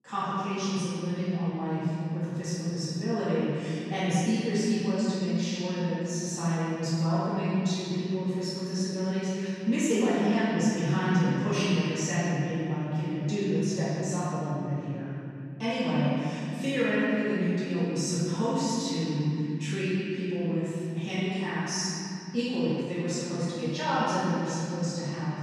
complications of living a life with a physical disability and as eager as he was to make sure that society was welcoming to people with physical disabilities missy lahan was behind him pushing every second being like you know dude let's step this up a little bit here anyway theoretically the new deal was supposed to treat people with handicaps Equally, they were supposed to get jobs and they were supposed to have